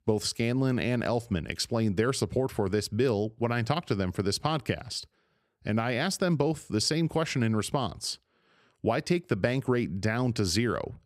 both scanlon and elfman explained their support for this bill when i talked to them for this podcast and i asked them both the same question in response why take the bank rate down to zero